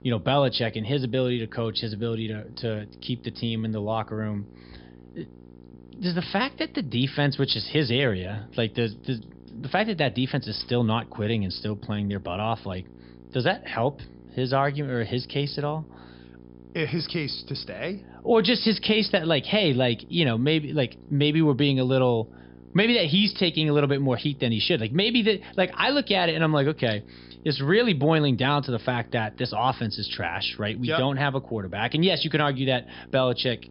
you know Belichick and his ability to coach, his ability to to keep the team in the locker room. Does the fact that the defense, which is his area, like the the the fact that that defense is still not quitting and still playing their butt off, like does that help his argument or his case at all? His case to stay, or just his case that, like, hey, like, you know, maybe, like, maybe we're being a little, maybe that he's taking a little bit more heat than he should. Like, maybe that, like, I look at it and I'm like, okay, it's really boiling down to the fact that this offense is trash, right? We yep. don't have a quarterback. And yes, you can argue that Belichick